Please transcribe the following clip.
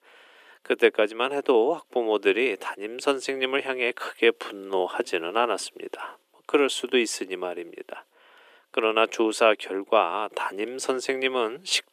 그때까지만 해도 학부모들이 담임 선생님을 향해 크게 분노하지는 않았습니다. 그럴 수도 있으니 말입니다. 그러나 조사 결과 담임 선생님은